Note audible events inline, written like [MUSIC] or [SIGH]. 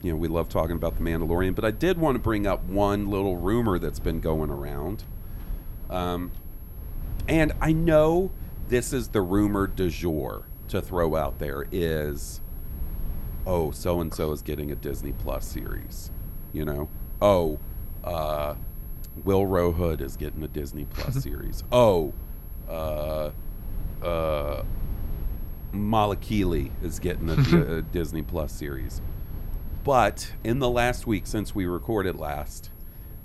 You know, we love talking about The Mandalorian, but I did want to bring up one little rumor that's been going around. Um, and I know this is the rumor du jour to throw out there is, oh, so and so is getting a Disney Plus series. You know? Oh, uh, Will Rowhood is getting a Disney Plus [LAUGHS] series. Oh, uh, uh, Malakili is getting a, a, a Disney Plus series. But in the last week since we recorded last,